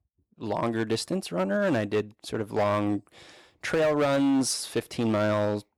longer distance runner, and I did sort of long. Trail runs, fifteen miles,